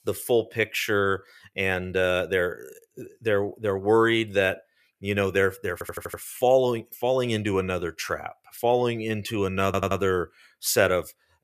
the full picture and uh, they're they're they're worried that you know they're they're following falling into another trap, falling into another set of